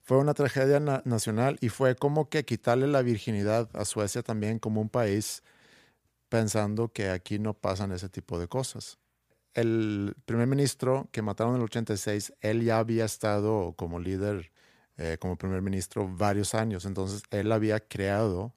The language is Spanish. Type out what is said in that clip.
Fue una tragedia na- nacional y fue como que quitarle la virginidad a Suecia también como un país pensando que aquí no pasan ese tipo de cosas. El primer ministro que mataron en el 86, él ya había estado como líder, eh, como primer ministro, varios años. Entonces él había creado